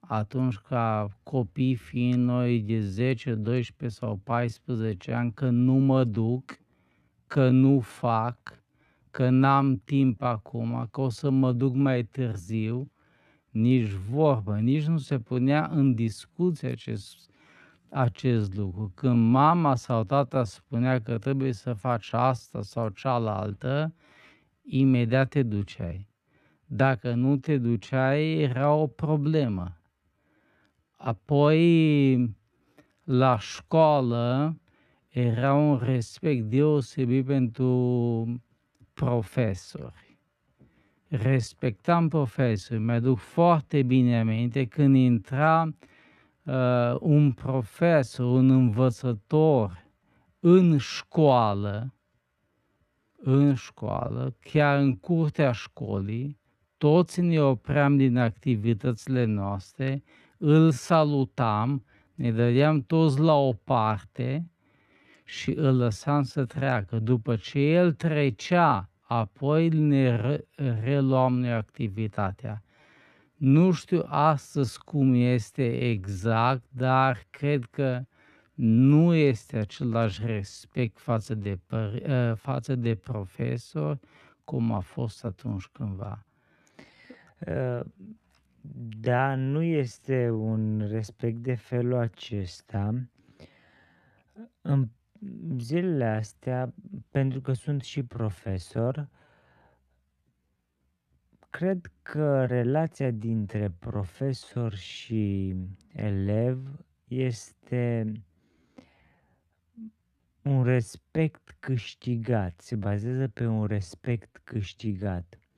atunci ca copii fiind noi de 10, 12 sau 14 ani, că nu mă duc, că nu fac, că n-am timp acum, că o să mă duc mai târziu nici vorbă, nici nu se punea în discuție acest, acest lucru când mama sau tata spunea că trebuie să faci asta sau cealaltă, imediat te duceai, dacă nu te duceai era o problemă, apoi la școală era un respect deosebit pentru profesori respectam profesorii, mi-aduc foarte bine aminte când intra uh, un profesor un învățător în școală în școală chiar în curtea școlii toți ne opream din activitățile noastre, îl salutam, ne dădeam toți la o parte și îl lăsam să treacă. După ce el trecea, apoi ne reluam noi activitatea. Nu știu astăzi cum este exact, dar cred că nu este același respect față de, față de profesor cum a fost atunci cândva. Da, nu este un respect de felul acesta. În zilele astea, pentru că sunt și profesor. Cred că relația dintre profesor și elev este un respect câștigat, se bazează pe un respect câștigat.